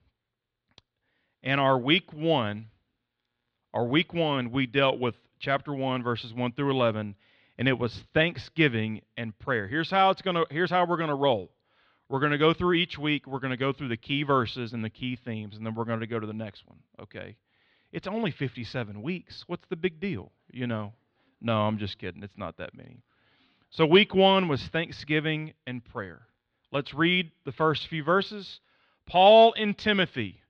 and our week one. Our week one, we dealt with chapter one, verses one through 11, and it was thanksgiving and prayer. Here's how, it's gonna, here's how we're going to roll. We're going to go through each week, we're going to go through the key verses and the key themes, and then we're going to go to the next one, okay? It's only 57 weeks. What's the big deal? You know? No, I'm just kidding. It's not that many. So, week one was thanksgiving and prayer. Let's read the first few verses. Paul and Timothy